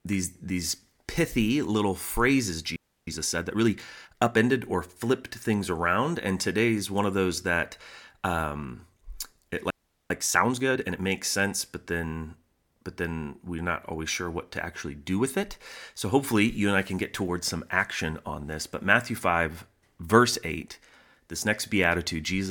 these these pithy little phrases Jesus said that really upended or flipped things around, and today's one of those that um, it like sounds good and it makes sense, but then but then we're not always sure what to actually do with it. So hopefully you and I can get towards some action on this. But Matthew five verse eight, this next beatitude,